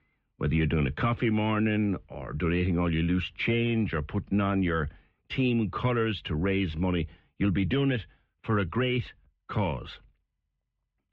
whether you're doing a coffee morning or donating all your loose change or putting on your team colours to raise money you'll be doing it for a great cause